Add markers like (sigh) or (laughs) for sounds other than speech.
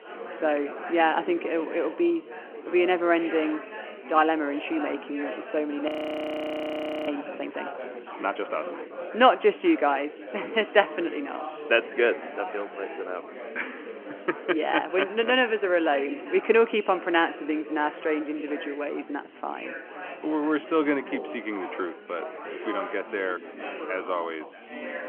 so yeah i think it'll, it'll be it'll be a never ending dilemma in shoemaking that there's so many names for the same thing it's not just us not just you guys (laughs) definitely not that's good that feels nice to know (laughs) yeah <we're, laughs> none of us are alone we can all keep on pronouncing things in our strange individual ways and that's fine we're still going to keep seeking the truth but if we don't get there as always